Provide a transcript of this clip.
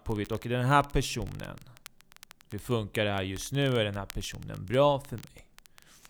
på vitt. och okay, den här personen. Hur funkar det här just nu? Är den här personen bra för mig?